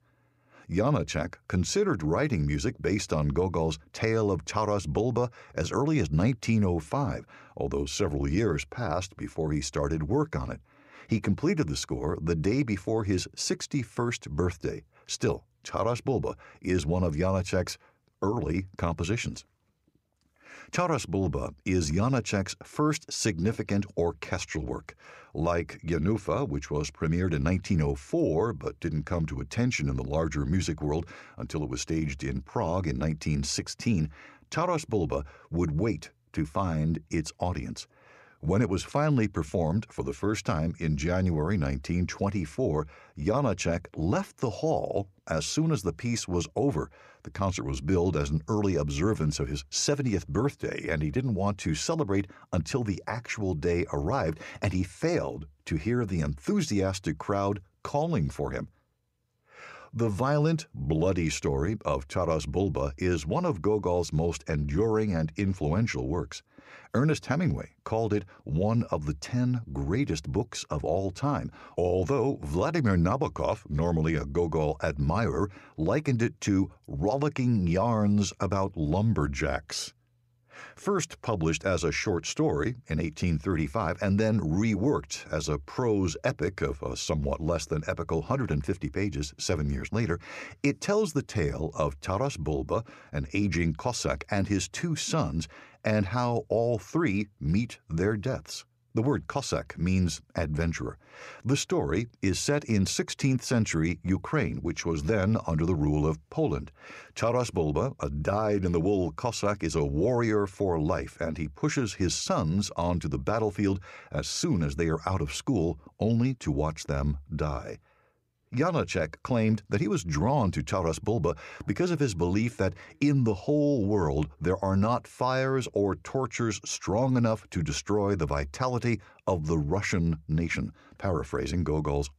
Janáček considered writing music based on Gogol's Tale of Taras Bulba as early as 1905, although several years passed before he started work on it. He completed the score the day before his 61st birthday. Still, Taras Bulba is one of Janáček's early compositions. Taras Bulba is Janáček's first significant orchestral work like Janufa which was premiered in 1904 but didn't come to attention in the larger music world until it was staged in Prague in 1916 Taras Bulba would wait to find its audience when it was finally performed for the first time in January 1924, Janacek left the hall as soon as the piece was over. The concert was billed as an early observance of his 70th birthday, and he didn't want to celebrate until the actual day arrived, and he failed to hear the enthusiastic crowd calling for him. The violent, bloody story of Taras Bulba is one of Gogol's most enduring and influential works. Ernest Hemingway called it one of the ten greatest books of all time, although Vladimir Nabokov, normally a gogol admirer, likened it to rollicking yarns about lumberjacks. First published as a short story in eighteen thirty five and then reworked as a prose epic of a somewhat less than epical hundred and fifty pages seven years later, it tells the tale of Taras Bulba, an aging Cossack, and his two sons, and how all three meet their deaths. The word Cossack means adventurer. The story is set in 16th century Ukraine, which was then under the rule of Poland. Taras Bulba, a dyed in the wool Cossack, is a warrior for life, and he pushes his sons onto the battlefield as soon as they are out of school, only to watch them die. Janacek claimed that he was drawn to Taras Bulba because of his belief that in the whole world there are not fires or tortures strong enough to destroy the vitality of the Russian nation. Paraphrasing Gogol's